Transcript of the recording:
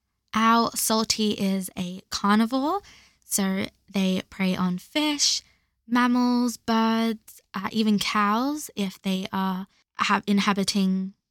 Our salty is a carnivore. So they prey on fish, mammals, birds, uh, even cows if they are ha- inhabiting